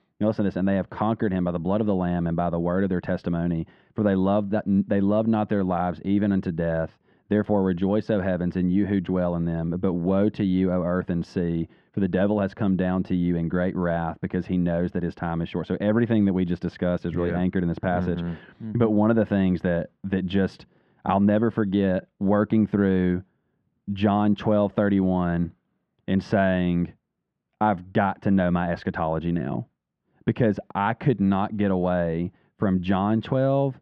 You listen to this, and they have conquered him by the blood of the lamb and by the word of their testimony. for they love not their lives even unto death. therefore rejoice, o heavens, and you who dwell in them. but woe to you, o earth and sea, for the devil has come down to you in great wrath, because he knows that his time is short. so everything that we just discussed is really yeah. anchored in this passage. Mm-hmm. but one of the things that, that just i'll never forget working through john 12.31 and saying, i've got to know my eschatology now because I could not get away from John 12